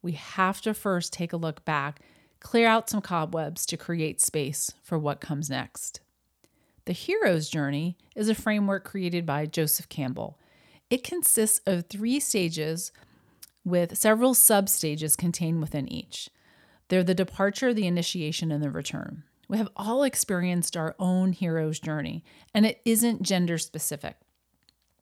we have to first take a look back, clear out some cobwebs to create space for what comes next. The hero's journey is a framework created by Joseph Campbell. It consists of three stages with several sub stages contained within each. They're the departure, the initiation, and the return. We have all experienced our own hero's journey, and it isn't gender specific.